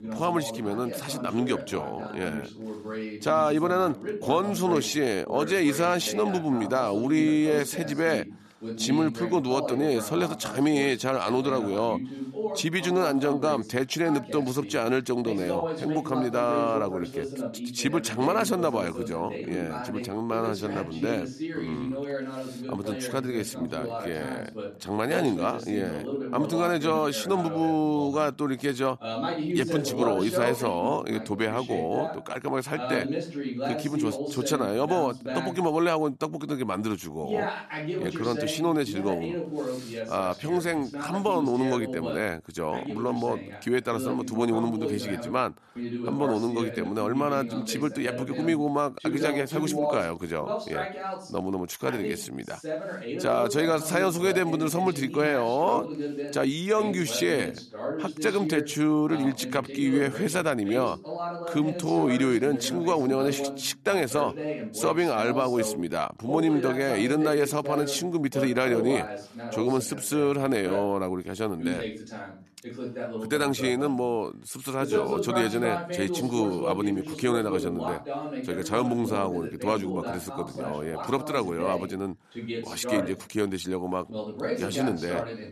포함을 시키면은 사실 남는 게 없죠. 예. 자, 이번에는 권순호 씨. 어제 이사한 신혼부부입니다. 우리의 새 집에 짐을 풀고 누웠더니 설레서 잠이 잘안 오더라고요. 집이 주는 안정감, 대출의 늪도 무섭지 않을 정도네요. 행복합니다. 라고 이렇게. 집을 장만하셨나봐요. 그죠? 예. 집을 장만하셨나본데, 음, 아무튼 축하드리겠습니다. 이게 예, 장만이 아닌가? 예. 아무튼 간에 저 신혼부부가 또 이렇게 저 예쁜 집으로 이사해서 도배하고 또 깔끔하게 살때그 기분 좋, 좋잖아요 여보 떡볶이 먹을래 하고 떡볶이 떡볶이 만들어 주고 예 그런 또 신혼의 즐거움 아 평생 한번 오는 거기 때문에 그죠. 물론 뭐 기회에 따라서는 뭐두 번이 오는 분도 계시겠지만 한번 오는 거기 때문에 얼마나 좀 집을 또 예쁘게 꾸미고 막 아기자기하게 살고 싶을까요. 그죠. 예 너무 너무 축하드리겠습니다. 자 저희가 사연 소개된 분들 선물 드릴 거예요. 자 이영규 씨. 학자금 대출을 일찍 갚기 위해 회사 다니며 금, 토, 일요일은 친구가 운영하는 식당에서 서빙 알바하고 있습니다. 부모님 덕에 이런 나이에 사업하는 친구 밑에서 일하려니 조금은 씁쓸하네요. 라고 이렇게 하셨는데 그때 당시에는 뭐 씁쓸하죠. 저도 예전에 저희 친구 아버님이 국회의원에 나가셨는데 저희가 자연봉사하고 이렇게 도와주고 막 그랬었거든요. 예, 부럽더라고요. 아버지는. 멋있게 이제 국회의원 되시려고 막 이렇게 하시는데,